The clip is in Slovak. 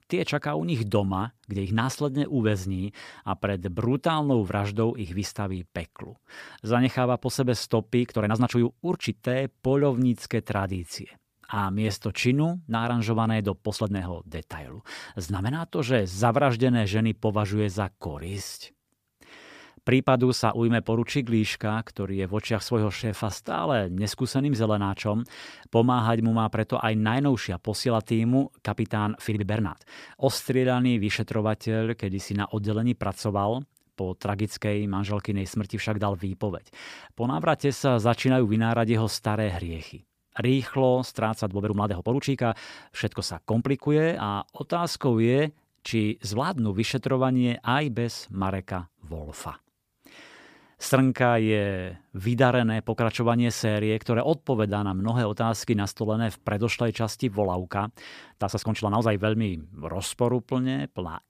Tie čaká u nich doma, kde ich následne uväzní a pred brutálnou vraždou ich vystaví peklu. Zanecháva po sebe stopy, ktoré naznačujú určité polovnícke tradície. A miesto činu náranžované do posledného detailu. Znamená to, že zavraždené ženy považuje za korisť? prípadu sa ujme poručí Glíška, ktorý je v očiach svojho šéfa stále neskúseným zelenáčom. Pomáhať mu má preto aj najnovšia posiela týmu kapitán Filip Bernát. Ostriedaný vyšetrovateľ, kedy si na oddelení pracoval, po tragickej manželkynej smrti však dal výpoveď. Po návrate sa začínajú vynárať jeho staré hriechy. Rýchlo stráca dôveru mladého poručíka, všetko sa komplikuje a otázkou je, či zvládnu vyšetrovanie aj bez Mareka Wolfa. Srnka je vydarené pokračovanie série, ktoré odpovedá na mnohé otázky nastolené v predošlej časti Volavka. Tá sa skončila naozaj veľmi rozporúplne, plná